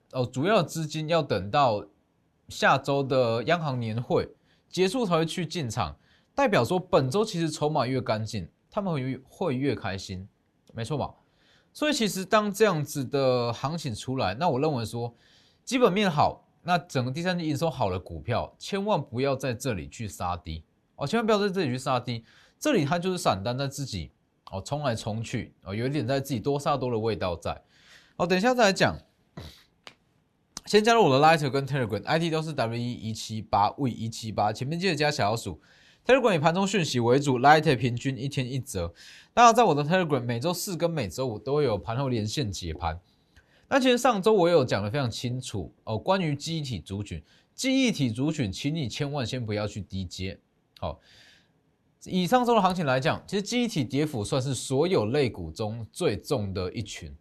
哦，主要的资金要等到下周的央行年会结束才会去进场。代表说，本周其实筹码越干净，他们会越会越开心，没错吧？所以其实当这样子的行情出来，那我认为说，基本面好，那整个第三季度营收好的股票，千万不要在这里去杀低哦，千万不要在这里去杀低，这里它就是散单在自己哦冲来冲去哦，有一点在自己多杀多的味道在哦，等一下再讲。先加入我的 lighter 跟 Telegram，ID 都是 W E 一七八 V 一七八，前面记得加小老鼠。Telegram 以盘中讯息为主，Lite g h 平均一天一折。大家在我的 Telegram 每周四跟每周五都有盘后连线解盘。那其实上周我有讲的非常清楚哦，关于机体族群，机体族群，请你千万先不要去低接。好、哦，以上周的行情来讲，其实机体跌幅算是所有类股中最重的一群